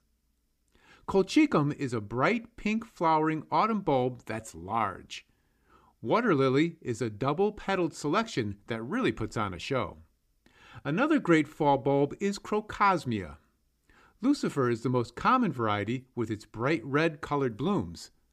Colchicum is a bright pink flowering autumn bulb that's large. Water lily is a double petaled selection that really puts on a show. Another great fall bulb is Crocosmia. Lucifer is the most common variety with its bright red colored blooms,